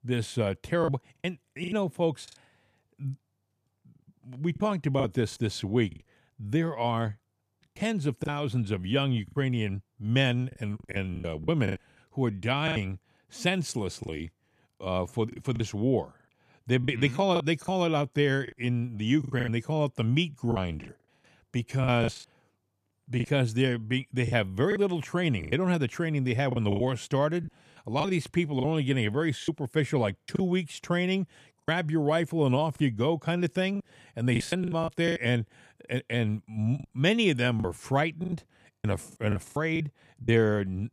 this uh, terrible, and you know, folks, we talked about this this week. There are tens of thousands of young Ukrainian men and, and uh, women who are dying senselessly uh, for, for this war. They, they call it they call it out there in the Ukraine. They call it the meat grinder because because they be, they have very little training. They don't have the training they had when the war started a lot of these people are only getting a very superficial like two weeks training grab your rifle and off you go kind of thing and they send them out there and, and, and many of them are frightened and, af- and afraid they're,